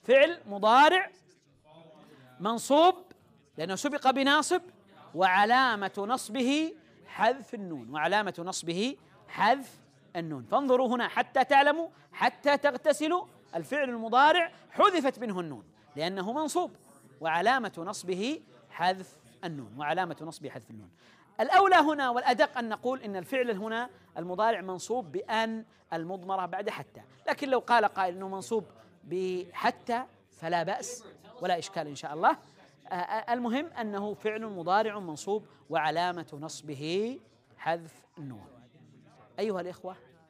فعل مضارع منصوب لانه سبق بناصب وعلامه نصبه حذف النون وعلامه نصبه حذف النون، فانظروا هنا حتى تعلموا حتى تغتسلوا الفعل المضارع حذفت منه النون لانه منصوب وعلامه نصبه حذف النون وعلامه نصبه حذف النون الاولى هنا والادق ان نقول ان الفعل هنا المضارع منصوب بان المضمره بعد حتى لكن لو قال قائل انه منصوب بحتى فلا باس ولا اشكال ان شاء الله المهم انه فعل مضارع منصوب وعلامه نصبه حذف النون ايها الاخوه